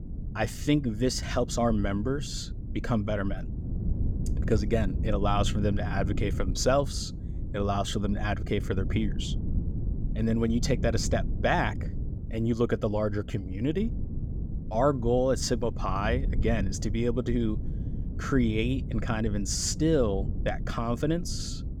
i think this helps our members become better men because again it allows for them to advocate for themselves it allows for them to advocate for their peers and then when you take that a step back and you look at the larger community, our goal at Sigma Pi, again, is to be able to create and kind of instill that confidence